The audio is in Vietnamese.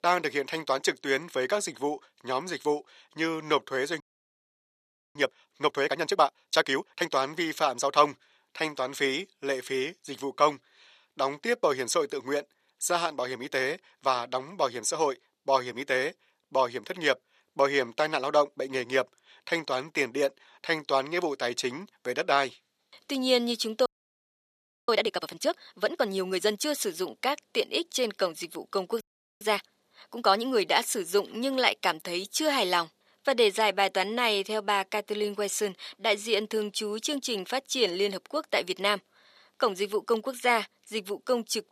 đang thực hiện thanh toán trực tuyến với các dịch vụ, nhóm dịch vụ như nộp thuế doanh nghiệp, nộp thuế cá nhân trước bạ, tra cứu, thanh toán vi phạm giao thông, thanh toán phí, lệ phí, dịch vụ công đóng tiếp bảo hiểm xã hội tự nguyện, gia hạn bảo hiểm y tế và đóng bảo hiểm xã hội, bảo hiểm y tế, bảo hiểm thất nghiệp, bảo hiểm tai nạn lao động, bệnh nghề nghiệp, thanh toán tiền điện, thanh toán nghĩa vụ tài chính về đất đai. Tuy nhiên như chúng tôi đã đề cập ở phần trước, vẫn còn nhiều người dân chưa sử dụng các tiện ích trên cổng dịch vụ công quốc gia. Cũng có những người đã sử dụng nhưng lại cảm thấy chưa hài lòng. Và để giải bài toán này theo bà Kathleen Watson, đại diện thường trú chương trình phát triển liên hợp quốc tại Việt Nam cổng dịch vụ công quốc gia, dịch vụ công trực